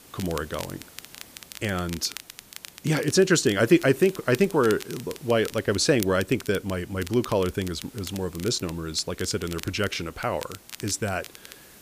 kamora going and yeah it's interesting i think i think i think where why like i was saying where i think that my my blue collar thing is is more of a misnomer is like i said in their projection of power is that